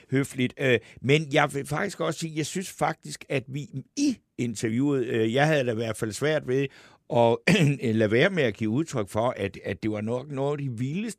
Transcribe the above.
øh, men jeg vil faktisk også sige, jeg synes faktisk, at vi i interviewet, øh, jeg havde da i hvert fald svært ved... Og lad være med at give udtryk for, at, at det var nogle noget af de